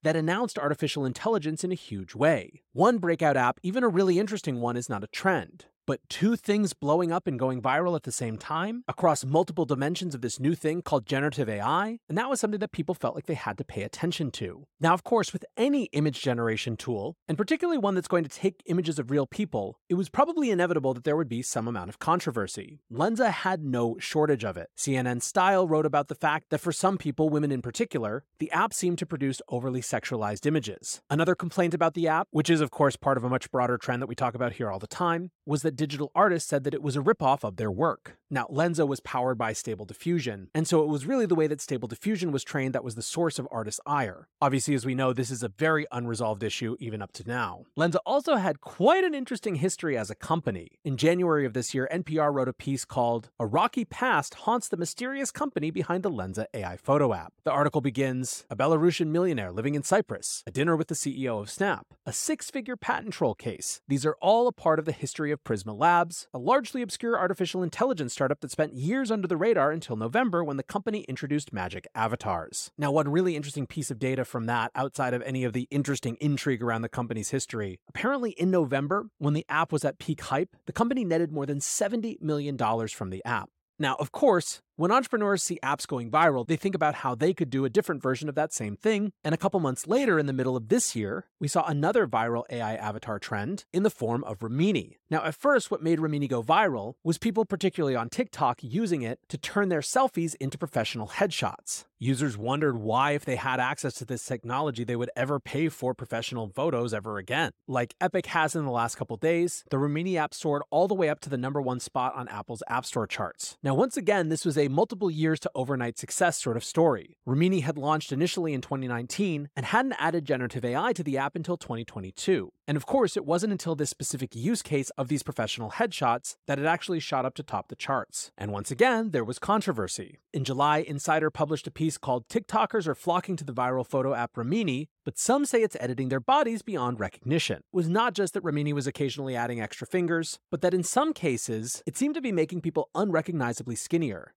that announced artificial intelligence in a huge way. One breakout app, even a really interesting one, is not a trend. But two things blowing up and going viral at the same time across multiple dimensions of this new thing called generative AI, and that was something that people felt like they had to pay attention to. Now, of course, with any image generation tool, and particularly one that's going to take images of real people, it was probably inevitable that there would be some amount of controversy. Lenza had no shortage of it. CNN Style wrote about the fact that for some people, women in particular, the app seemed to produce overly sexualized images. Another complaint about the app, which is of course part of a much broader trend that we talk about here all the time, was that digital artists said that it was a ripoff of their work. Now, Lenza was powered by Stable Diffusion, and so it was really the way that Stable Diffusion was trained that was the source of artist ire. Obviously, as we know, this is a very unresolved issue, even up to now. Lenza also had quite an interesting history as a company. In January of this year, NPR wrote a piece called A Rocky Past Haunts the Mysterious Company Behind the Lenza AI Photo App. The article begins A Belarusian millionaire living in Cyprus, a dinner with the CEO of Snap, a six figure patent troll case. These are all a part of the history of Prisma Labs, a largely obscure artificial intelligence startup that spent years under the radar until November when the company introduced magic avatars. Now, one really interesting piece of data from that outside of any of the interesting intrigue around the company's history. Apparently in November, when the app was at peak hype, the company netted more than 70 million dollars from the app. Now, of course, when entrepreneurs see apps going viral, they think about how they could do a different version of that same thing. And a couple months later, in the middle of this year, we saw another viral AI avatar trend in the form of Ramini. Now, at first, what made Ramini go viral was people, particularly on TikTok, using it to turn their selfies into professional headshots. Users wondered why, if they had access to this technology, they would ever pay for professional photos ever again. Like Epic has in the last couple days, the Ramini app soared all the way up to the number one spot on Apple's App Store charts. Now, once again, this was a Multiple years to overnight success, sort of story. Ramini had launched initially in 2019 and hadn't added generative AI to the app until 2022. And of course, it wasn't until this specific use case of these professional headshots that it actually shot up to top the charts. And once again, there was controversy. In July, Insider published a piece called TikTokers Are Flocking to the Viral Photo App Ramini, but some say it's editing their bodies beyond recognition. It was not just that Ramini was occasionally adding extra fingers, but that in some cases, it seemed to be making people unrecognizably skinnier.